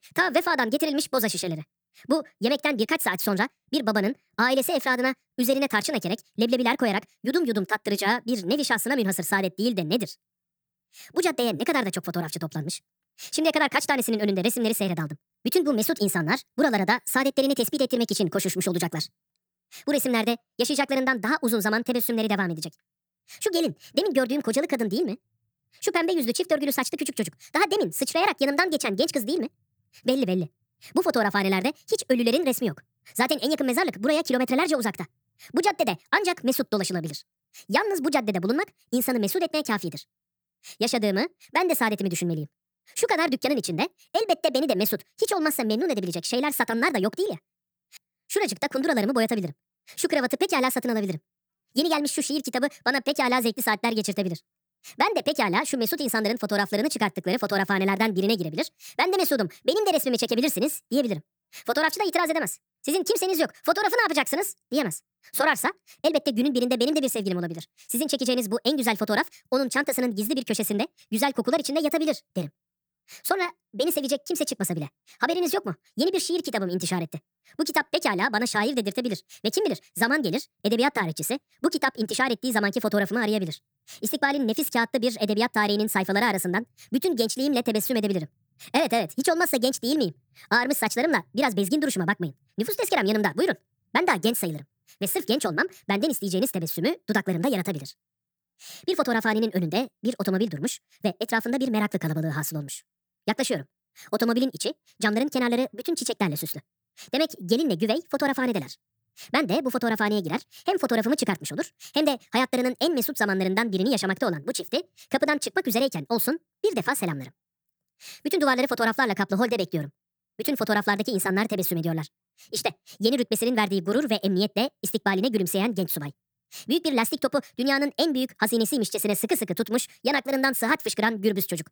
ta vefadan getirilmiş boza şişeleri. Bu yemekten birkaç saat sonra bir babanın ailesi efradına üzerine tarçın ekerek leblebiler koyarak yudum yudum tattıracağı bir nevi şahsına münhasır saadet değil de nedir? bu caddeye ne kadar da çok fotoğrafçı toplanmış. Şimdiye kadar kaç tanesinin önünde resimleri seyredaldım. Bütün bu mesut insanlar buralara da saadetlerini tespit ettirmek için koşuşmuş olacaklar. Bu resimlerde yaşayacaklarından daha uzun zaman tebessümleri devam edecek. Şu gelin, demin gördüğüm kocalı kadın değil mi? Şu pembe yüzlü çift örgülü saçlı küçük çocuk, daha demin sıçrayarak yanımdan geçen genç kız değil mi? Belli belli. Bu fotoğrafhanelerde hiç ölülerin resmi yok. Zaten en yakın mezarlık buraya kilometrelerce uzakta. Bu caddede ancak mesut dolaşılabilir. Yalnız bu caddede bulunmak insanı mesut etmeye kafidir. Yaşadığımı, ben de saadetimi düşünmeliyim. Şu kadar dükkanın içinde elbette beni de mesut, hiç olmazsa memnun edebilecek şeyler satanlar da yok değil ya. Şuracıkta kunduralarımı boyatabilirim. Şu kravatı pekala satın alabilirim. Yeni gelmiş şu şiir kitabı bana pekala zevkli saatler geçirtebilir. Ben de pekala şu mesut insanların fotoğraflarını çıkarttıkları fotoğrafhanelerden birine girebilir. Ben de mesudum, benim de resmimi çekebilirsiniz diyebilirim. Fotoğrafçı da itiraz edemez. Sizin kimseniz yok, fotoğrafı ne yapacaksınız diyemez sorarsa elbette günün birinde benim de bir sevgilim olabilir. Sizin çekeceğiniz bu en güzel fotoğraf onun çantasının gizli bir köşesinde, güzel kokular içinde yatabilir derim. Sonra beni sevecek kimse çıkmasa bile. Haberiniz yok mu? Yeni bir şiir kitabım intişar etti. Bu kitap pekala bana şair dedirtebilir ve kim bilir? Zaman gelir, edebiyat tarihçisi bu kitap intişar ettiği zamanki fotoğrafımı arayabilir. İstikbalin nefis kağıtlı bir edebiyat tarihinin sayfaları arasından bütün gençliğimle tebessüm edebilirim. Evet evet hiç olmazsa genç değil miyim? Ağarmış saçlarımla biraz bezgin duruşuma bakmayın. Nüfus tezkerem yanımda buyurun. Ben daha genç sayılırım. Ve sırf genç olmam benden isteyeceğiniz tebessümü dudaklarımda yaratabilir. Bir fotoğrafhanenin önünde bir otomobil durmuş ve etrafında bir meraklı kalabalığı hasıl olmuş. Yaklaşıyorum. Otomobilin içi, camların kenarları bütün çiçeklerle süslü. Demek gelinle güvey fotoğrafhanedeler. Ben de bu fotoğrafhaneye girer, hem fotoğrafımı çıkartmış olur, hem de hayatlarının en mesut zamanlarından birini yaşamakta olan bu çifti, kapıdan çıkmak üzereyken olsun bir defa selamlarım. Bütün duvarları fotoğraflarla kaplı holde bekliyorum. Bütün fotoğraflardaki insanlar tebessüm ediyorlar. İşte yeni rütbesinin verdiği gurur ve emniyetle istikbaline gülümseyen genç subay. Büyük bir lastik topu dünyanın en büyük hazinesiymişçesine sıkı sıkı tutmuş, yanaklarından sıhhat fışkıran gürbüz çocuk.